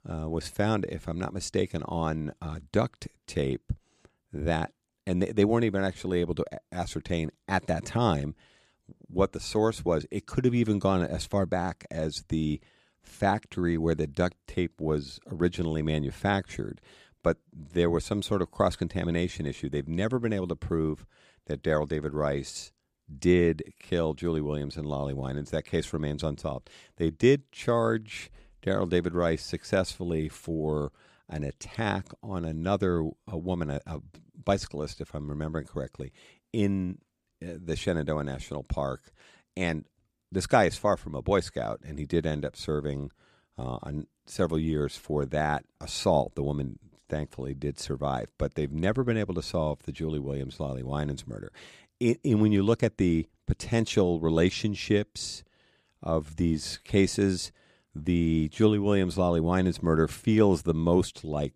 uh, was found, if I'm not mistaken, on uh, duct tape. That and they, they weren't even actually able to a- ascertain at that time. What the source was, it could have even gone as far back as the factory where the duct tape was originally manufactured, but there was some sort of cross-contamination issue. They've never been able to prove that Daryl David Rice did kill Julie Williams and Lolly Wine. and that case remains unsolved. They did charge Daryl David Rice successfully for an attack on another a woman, a, a bicyclist, if I'm remembering correctly, in— the Shenandoah National Park. And this guy is far from a Boy Scout, and he did end up serving uh, on several years for that assault. The woman, thankfully, did survive. But they've never been able to solve the Julie Williams Lolly Winans murder. It, and when you look at the potential relationships of these cases, the Julie Williams Lolly Winans murder feels the most